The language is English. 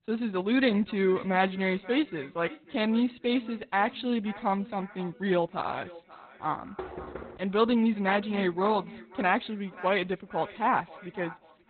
So this is alluding to imaginary spaces. Like, can these spaces actually become something real to us? Um, and building these imaginary worlds can actually be quite a difficult task because.